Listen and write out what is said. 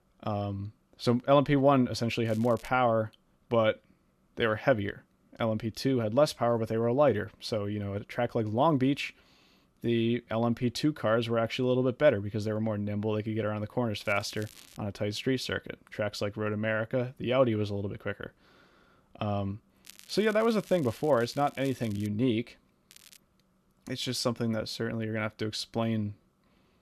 so LMP1 essentially had more power, but they were heavier. LMP2 had less power, but they were lighter. So, you know, a track like Long Beach... The LMP2 cars were actually a little bit better because they were more nimble. They could get around the corners faster on a tight street circuit. Tracks like Road America, the Audi was a little bit quicker. Um, so yeah, that was a thing before. It's not anything unique. It's just something that certainly you're gonna have to explain,